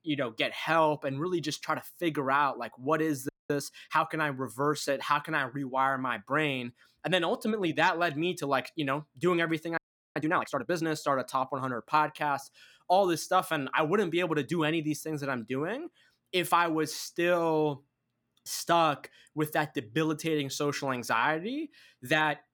you know, get help and really just try to figure out like what is this? How can I reverse it? How can I rewire my brain? And then ultimately that led me to like, you know, doing everything I do now, like start a business, start a top 100 podcast all this stuff and I wouldn't be able to do any of these things that I'm doing if I was still stuck with that debilitating social anxiety that